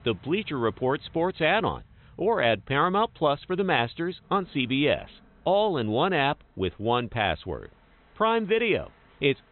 the Bleacher Report Sports add-on or add Paramount Plus for the Masters on CBS. All in one app with one password. Prime Video. It's